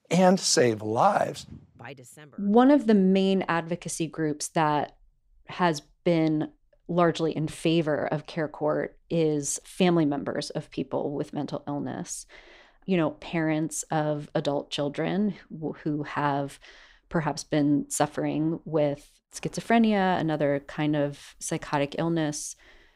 and save lives. By December. One of the main advocacy groups that has been largely in favor of Care Court is family members of people with mental illness. You know, parents of adult children who, who have perhaps been suffering with schizophrenia, another kind of psychotic illness,